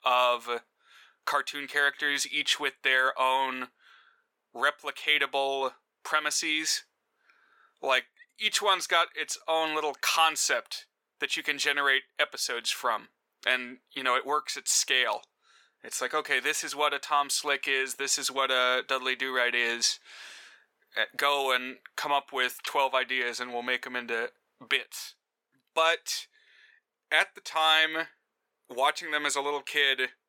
of cartoon characters, each with their own replicatable premises. Like, each one's got its own little concept that you can generate episodes from. And, you know, it works at scale. It's like, okay, this is what a Tom Slick is, this is what a Dudley Doright is. Go and come up with 12 ideas, and we'll make them into bits. But at the time, watching them as a little kid,